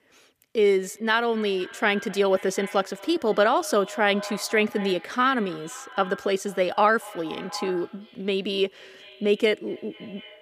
is not only trying to deal with this influx of people, but also trying to strengthen the economies of the places they are fleeing to maybe make it